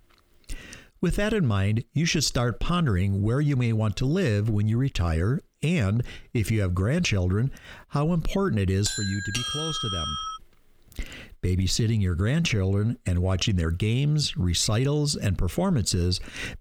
With that in mind, you should start pondering where you may want to live when you retire and, if you have grandchildren, how important it is for you to be close to them. Babysitting your grandchildren and watching their games, recitals, and performances